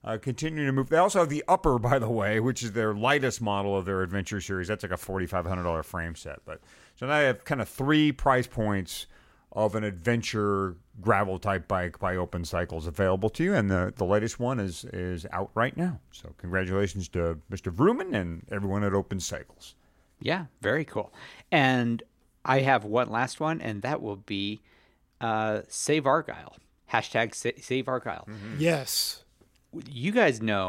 uh, continuing to move they also have the upper by the way which is their lightest model of their adventure series that's like a $4500 frame set but so now I have kind of three price points of an adventure gravel type bike by open cycles available to you and the, the latest one is, is out right now so congratulations to mr vrooman and everyone at open cycles yeah very cool and i have one last one and that will be uh, save argyle hashtag sa- save argyle mm-hmm. yes you guys